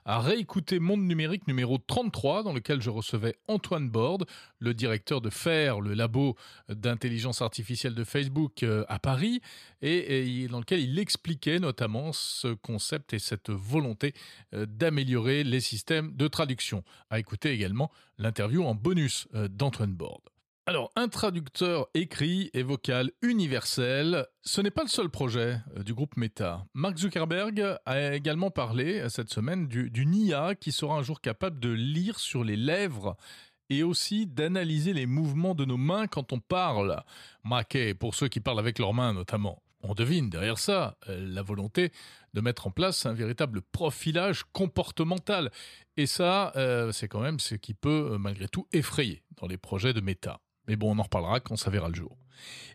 à réécouter Monde Numérique numéro 33, dans lequel je recevais Antoine Borde, le directeur de FER, le labo d'un... Intelligence artificielle de Facebook à Paris et dans lequel il expliquait notamment ce concept et cette volonté d'améliorer les systèmes de traduction. À écouter également l'interview en bonus d'Antoine Borde. Alors un traducteur écrit et vocal universel. Ce n'est pas le seul projet du groupe Meta. Mark Zuckerberg a également parlé cette semaine du, du Nia qui sera un jour capable de lire sur les lèvres et aussi d'analyser les mouvements de nos mains quand on parle. Maquet, okay, pour ceux qui parlent avec leurs mains notamment, on devine derrière ça la volonté de mettre en place un véritable profilage comportemental. Et ça, euh, c'est quand même ce qui peut malgré tout effrayer dans les projets de Meta. Mais bon, on en reparlera quand ça verra le jour.